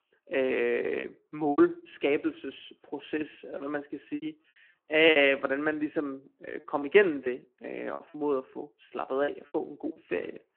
øh, målskabelsesproces eller hvad man skal sige. Uh, hvordan man ligesom uh, kom igennem det, uh, og formoder at få slappet af, og få en god ferie,